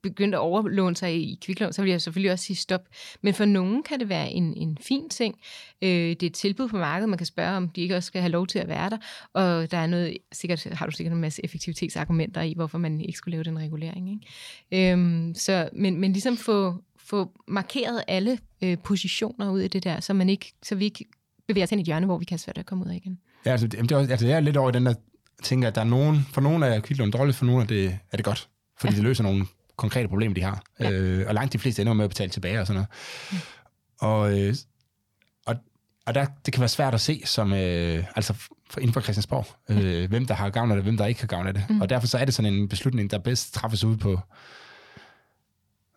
begyndte at overlåne sig i kviklån, så ville jeg selvfølgelig også sige stop. Men for nogen kan det være en, en, fin ting. det er et tilbud på markedet, man kan spørge, om de ikke også skal have lov til at være der. Og der er noget, sikkert har du sikkert en masse effektivitetsargumenter i, hvorfor man ikke skulle lave den regulering. Ikke? Så, men, men, ligesom få, få, markeret alle positioner ud af det der, så, man ikke, så vi ikke bevæger os hen i et hjørne, hvor vi kan have svært at komme ud af igen. Ja, så altså, det er, altså, jeg er lidt over den der Tænker at der er nogen for nogle er det dårligt, for nogle er det er det godt, fordi ja. det løser nogle konkrete problemer de har ja. øh, og langt de fleste ender med at betale tilbage og sådan noget. Ja. Og og, og der, det kan være svært at se som øh, altså for, for indførselsansvar, øh, ja. hvem der har gavn af det, hvem der ikke har gavn af det. Mm. Og derfor så er det sådan en beslutning, der bedst træffes ud på